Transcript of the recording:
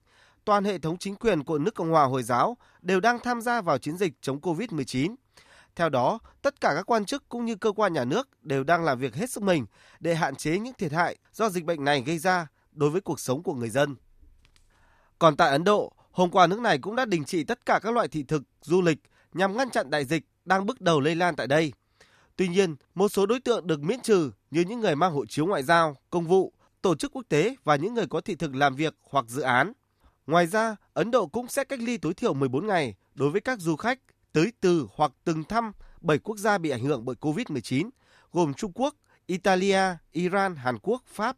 toàn hệ thống chính quyền của nước Cộng hòa Hồi giáo đều đang tham gia vào chiến dịch chống COVID-19. Theo đó, tất cả các quan chức cũng như cơ quan nhà nước đều đang làm việc hết sức mình để hạn chế những thiệt hại do dịch bệnh này gây ra đối với cuộc sống của người dân còn tại Ấn Độ, hôm qua nước này cũng đã đình chỉ tất cả các loại thị thực du lịch nhằm ngăn chặn đại dịch đang bước đầu lây lan tại đây. Tuy nhiên, một số đối tượng được miễn trừ như những người mang hộ chiếu ngoại giao, công vụ, tổ chức quốc tế và những người có thị thực làm việc hoặc dự án. Ngoài ra, Ấn Độ cũng sẽ cách ly tối thiểu 14 ngày đối với các du khách tới từ hoặc từng thăm bảy quốc gia bị ảnh hưởng bởi Covid-19, gồm Trung Quốc, Italia, Iran, Hàn Quốc, Pháp,